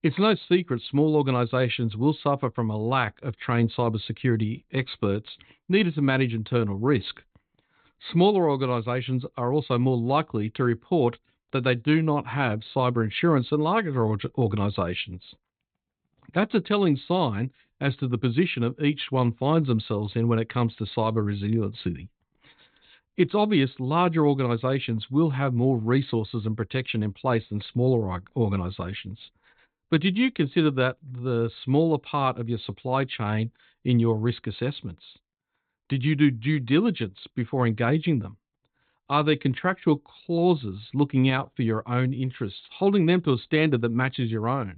It's no secret small organizations will suffer from a lack of trained cybersecurity experts needed to manage internal risk smaller organisations are also more likely to report that they do not have cyber insurance than larger organisations. that's a telling sign as to the position of each one finds themselves in when it comes to cyber resiliency. it's obvious larger organisations will have more resources and protection in place than smaller organisations. but did you consider that the smaller part of your supply chain in your risk assessments? Did you do due diligence before engaging them? Are there contractual clauses looking out for your own interests, holding them to a standard that matches your own?